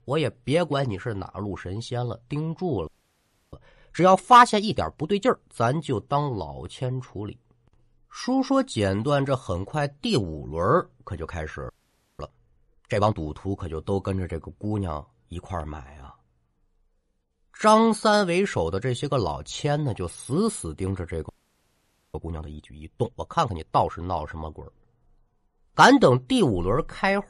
我也别管你是哪路神仙了，盯住了，只要发现一点不对劲儿，咱就当老千处理。书说简断，这很快第五轮可就开始了，这帮赌徒可就都跟着这个姑娘。一块买啊！张三为首的这些个老千呢，就死死盯着这个姑娘的一举一动。我看看你倒是闹什么鬼？敢等第五轮开